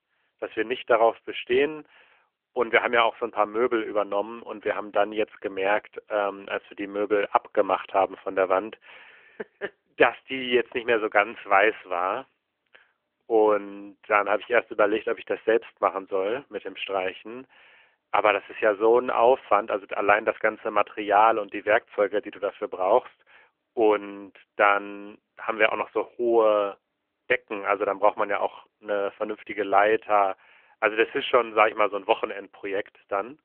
dass wir nicht darauf bestehen, und wir haben ja auch so ein paar Möbel übernommen und wir haben dann jetzt gemerkt, ähm, als wir die Möbel abgemacht haben von der Wand, dass die jetzt nicht mehr so ganz weiß war. Und dann habe ich erst überlegt, ob ich das selbst machen soll mit dem Streichen. Aber das ist ja so ein Aufwand, also allein das ganze Material und die Werkzeuge, die du dafür brauchst. Und dann haben wir auch noch so hohe Decken, also dann braucht man ja auch eine vernünftige Leiter. Also das ist schon, sage ich mal, so ein Wochenendprojekt dann.